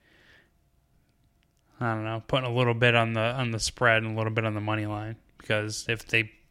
I don't know, putting a little bit on the on the spread and a little bit on the money line because if they